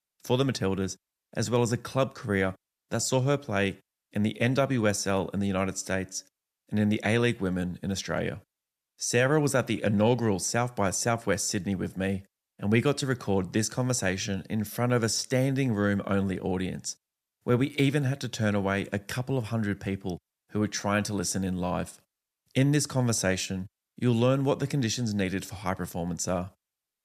for the Matildas, as well as a club career that saw her play in the NWSL in the United States and in the A League women in Australia. Sarah was at the inaugural South by Southwest Sydney with me, and we got to record this conversation in front of a standing room only audience where we even had to turn away a couple of hundred people who were trying to listen in live. In this conversation, you'll learn what the conditions needed for high performance are.